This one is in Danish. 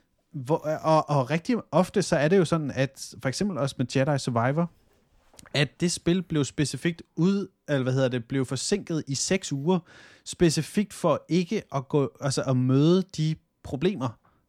hvor, og, og rigtig ofte så er det jo sådan, at for eksempel også med Jedi Survivor, at det spil blev specifikt ud, eller hvad hedder det, blev forsinket i seks uger, specifikt for ikke at, gå, altså at møde de problemer,